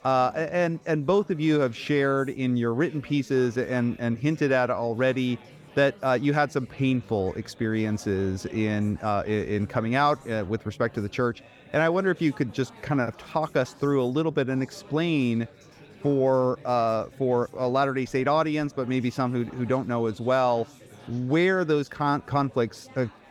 and and both of you have shared in your written pieces and and hinted at already that uh you had some painful experiences in uh in coming out uh, with respect to the church. And I wonder if you could just kind of talk us through a little bit and explain for uh for a Latter-day Saint audience but maybe some who who don't know as well where those con- conflicts uh,